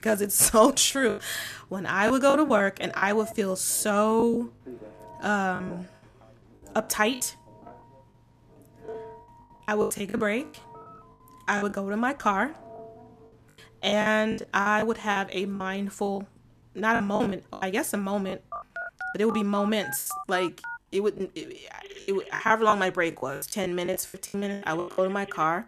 it's so true when i would go to work and i would feel so um uptight I would take a break. I would go to my car and I would have a mindful, not a moment, Oh, I guess a moment, but it would be moments. Like it wouldn't, it, it, however long my break was 10 minutes, 15 minutes, I would go to my car